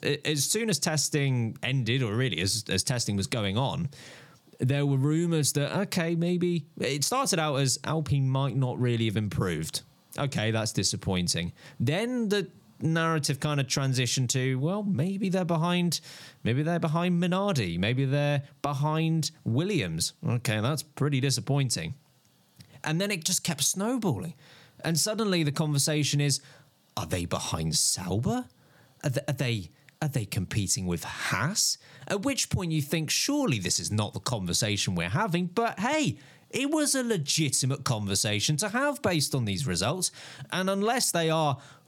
as soon as testing ended, or really as, as testing was going on, there were rumors that, okay, maybe it started out as Alpine might not really have improved. Okay, that's disappointing. Then the narrative kind of transition to well maybe they're behind maybe they're behind Minardi maybe they're behind Williams okay that's pretty disappointing and then it just kept snowballing and suddenly the conversation is are they behind Sauber are they are they, are they competing with Haas at which point you think surely this is not the conversation we're having but hey it was a legitimate conversation to have based on these results and unless they are